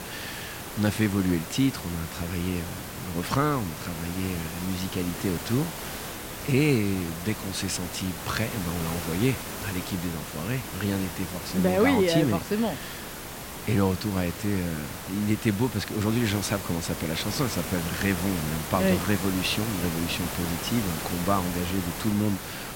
On a fait évoluer le titre, on a travaillé euh, le refrain, on a travaillé euh, la musicalité autour et dès qu'on s'est senti prêt, eh ben on l'a envoyé à l'équipe des enfoirés, rien n'était forcément bah oui, garanti il avait, mais forcément. Et le retour a été. Euh, il était beau parce qu'aujourd'hui, les gens savent comment s'appelle la chanson. Elle s'appelle Révons. Mais on parle oui. de révolution, une révolution positive, un combat engagé de tout le monde